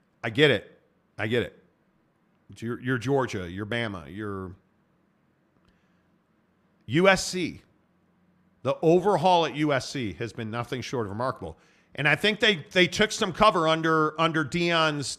I get it. You're, you're Georgia. You're Bama. You're USC. The overhaul at USC has been nothing short of remarkable. And I think they they took some cover under under Dion's